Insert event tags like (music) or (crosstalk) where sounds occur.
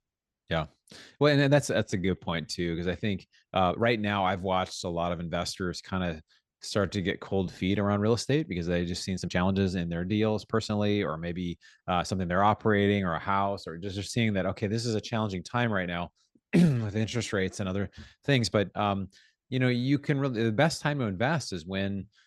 yeah well and that's that's a good point too because i think uh, right now, I've watched a lot of investors kind of start to get cold feet around real estate because they' just seen some challenges in their deals personally or maybe uh, something they're operating or a house or just, just' seeing that, okay, this is a challenging time right now (clears throat) with interest rates and other things. but um, you know you can really the best time to invest is when